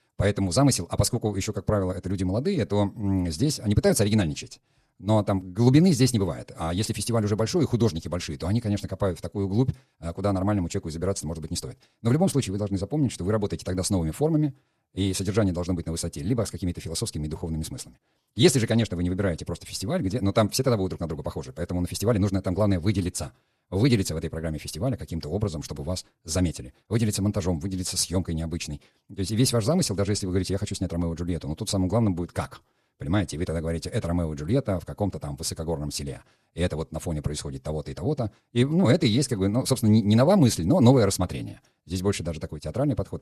Поэтому замысел, а поскольку еще, как правило, это люди молодые, то здесь они пытаются оригинальничать. Но там глубины здесь не бывает. А если фестиваль уже большой, и художники большие, то они, конечно, копают в такую глубь, куда нормальному человеку и забираться, может быть, не стоит. Но в любом случае вы должны запомнить, что вы работаете тогда с новыми формами, и содержание должно быть на высоте, либо с какими-то философскими и духовными смыслами. Если же, конечно, вы не выбираете просто фестиваль, где, но там все тогда будут друг на друга похожи, поэтому на фестивале нужно, там главное, выделиться. Выделиться в этой программе фестиваля каким-то образом, чтобы вас заметили. Выделиться монтажом, выделиться съемкой необычной. То есть весь ваш замысел, даже если вы говорите, я хочу снять Ромео и Джульетту, но тут самым главным будет как. Понимаете, и вы тогда говорите, это Ромео и Джульетта в каком-то там высокогорном селе и это вот на фоне происходит того-то и того-то. И, ну, это и есть как бы, ну, собственно, не, не нова мысль, но новое рассмотрение. Здесь больше даже такой театральный подход,